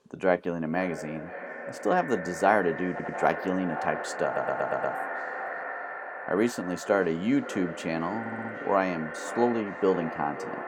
the Draculina magazine, I still have the desire to do Draculina type stuff. I recently started a YouTube channel where I am slowly building content.